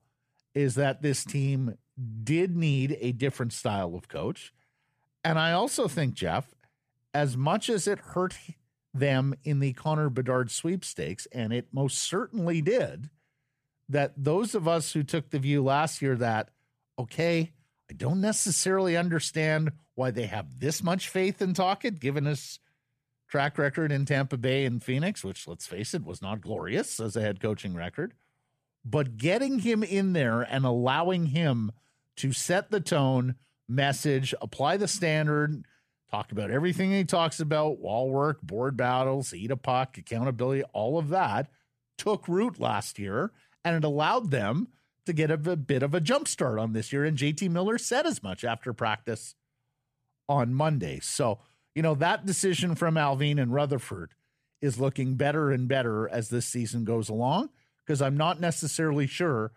is that this team did need a different style of coach. And I also think, Jeff, as much as it hurt them in the Connor Bedard sweepstakes, and it most certainly did, that those of us who took the view last year that, okay, I don't necessarily understand why they have this much faith in Talkit, given his track record in Tampa Bay and Phoenix, which let's face it was not glorious as a head coaching record, but getting him in there and allowing him to set the tone message apply the standard talk about everything he talks about wall work board battles eat a puck accountability all of that took root last year and it allowed them to get a bit of a jump start on this year and jt miller said as much after practice on monday so you know that decision from alvin and rutherford is looking better and better as this season goes along because i'm not necessarily sure